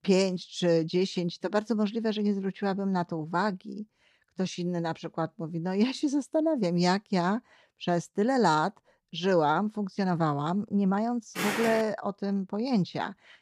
pięć czy dziesięć, to bardzo możliwe, że nie zwróciłabym na to uwagi. Ktoś inny na przykład mówi, no ja się zastanawiam, jak ja przez tyle lat Żyłam, funkcjonowałam, nie mając w ogóle o tym pojęcia.